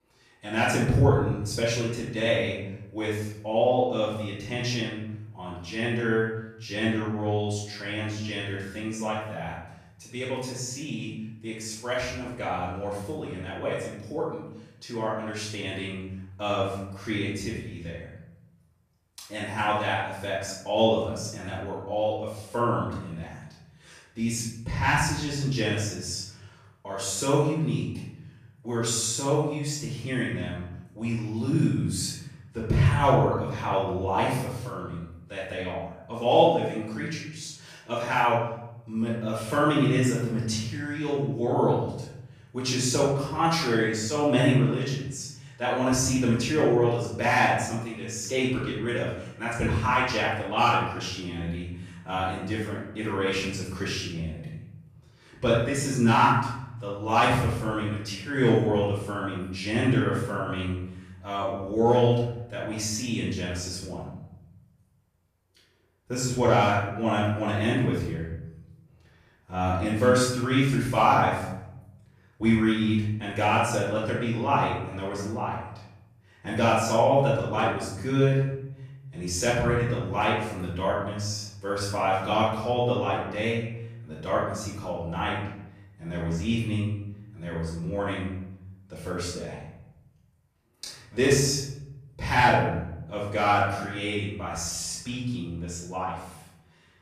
and that's important especially today with all of the attention on gender gender roles transgender things like that to be able to see the expression of god more fully in that way it's important to our understanding of creativity there and how that affects all of us and that we're all affirmed in that these Passages in Genesis are so unique, we're so used to hearing them, we lose the power of how life affirming that they are of all living creatures, of how affirming it is of the material world. Which is so contrary to so many religions that want to see the material world as bad, something to escape or get rid of. And that's been hijacked a lot in Christianity, uh, in different iterations of Christianity. But this is not the life affirming, material world affirming, gender affirming uh, world that we see in Genesis 1. This is what I want to end with here. Uh, in verse 3 through 5, we read, and God said, Let there be light, and there was light. And God saw that the light was good, and He separated the light from the darkness. Verse 5 God called the light day, and the darkness He called night, and there was evening, and there was morning the first day. This pattern of God creating by speaking this life,